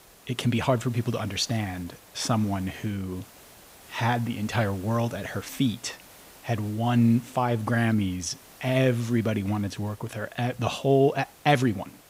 it can be hard for people to understand someone who had the entire world at her feet had won five grammys everybody wanted to work with her the whole everyone